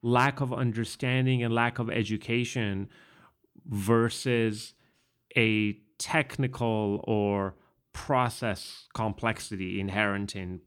lack of understanding and lack of education versus a technical or process complexity inherent in